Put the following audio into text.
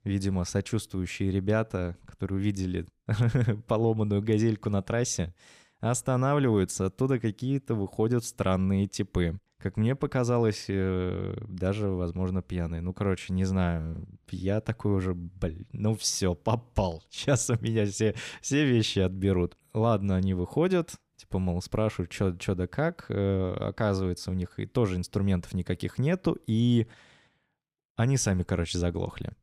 видимо, сочувствующие ребята, которые увидели поломанную газельку на трассе, останавливаются, оттуда какие-то выходят странные типы. Как мне показалось, даже, возможно, пьяный. Ну, короче, не знаю, я такой уже. Блин, ну, все, попал. Сейчас у меня все, все вещи отберут. Ладно, они выходят, типа, мол, спрашивают, что, что да как. Оказывается, у них тоже инструментов никаких нету, и они сами, короче, заглохли